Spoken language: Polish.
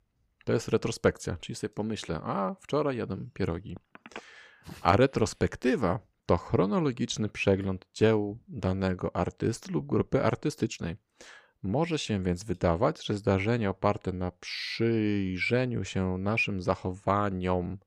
To jest retrospekcja. Czyli sobie pomyślę, a wczoraj jadłem pierogi. A retrospektywa to chronologiczny przegląd dzieł danego artysty lub grupy artystycznej. Może się więc wydawać, że zdarzenia oparte na przyjrzeniu się naszym zachowaniom